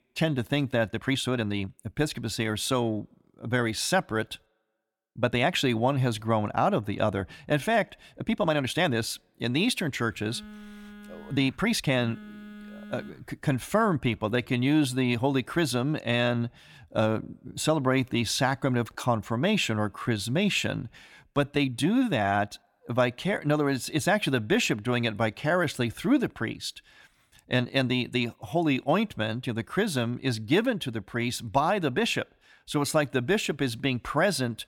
tend to think that the priesthood and the episcopacy are so very separate, but they actually, one has grown out of the other. In fact, people might understand this in the Eastern churches, the priest can uh, c- confirm people, they can use the Holy Chrism and uh, celebrate the sacrament of confirmation or chrismation, but they do that vicar in other words it's actually the bishop doing it vicariously through the priest and and the the holy ointment or you know, the chrism is given to the priest by the bishop so it's like the bishop is being present